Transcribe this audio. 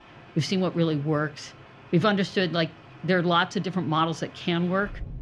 we've seen what really works we've understood like there are lots of different models that can work